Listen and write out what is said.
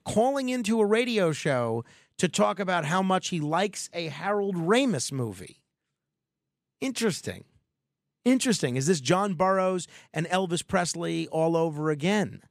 calling into a radio show to talk about how much he likes a Harold Ramis movie. Interesting. Interesting. Is this John Burroughs and Elvis Presley all over again?